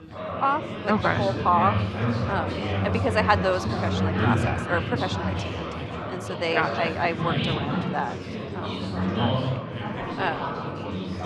off, like okay. the whole paw, um, because I had those professionally processed or professionally tanned, and so they gotcha. I, I worked around that um, in that way. Uh,